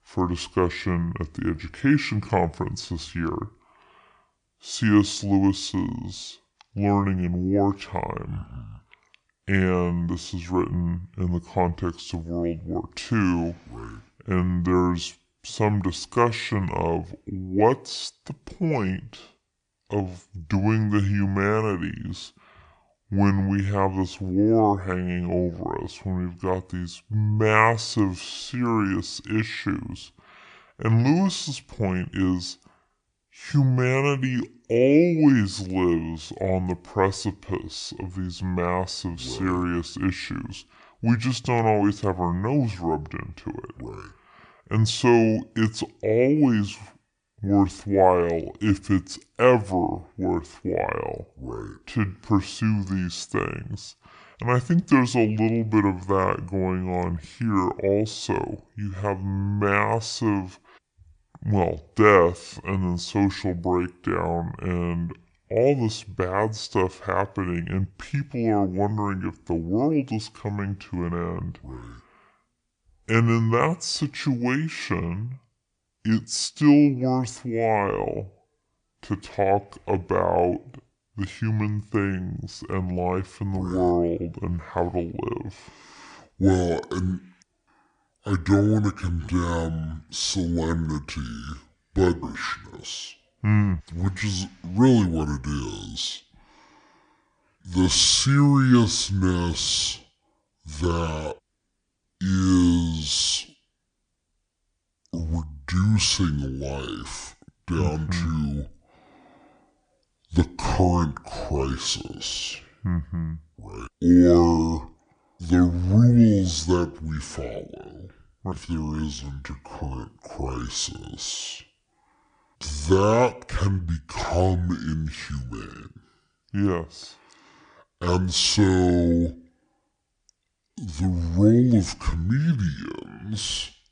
for discussion at the education conference this year C.S. Lewis's Learning in Wartime. Mm-hmm. And this is written in the context of World War II. Right. And there's some discussion of what's the point of doing the humanities. When we have this war hanging over us, when we've got these massive, serious issues. And Lewis's point is humanity always lives on the precipice of these massive, right. serious issues. We just don't always have our nose rubbed into it. Right. And so it's always worthwhile, if it's ever worthwhile, right. to pursue these things. And I think there's a little bit of that going on here also. You have massive, well, death and then social breakdown and all this bad stuff happening, and people are wondering if the world is coming to an end. Right. And in that situation, it's still worthwhile to talk about the human things and life in the right. world and how to live. Well, and I don't want to condemn solemnity, but. Richness, mm. Which is really what it is. The seriousness that is reducing life down mm-hmm. to. The current crisis, mm-hmm. right? Or the rules that we follow, right. if there isn't a current crisis, that can become inhumane. Yes. And so the role of comedians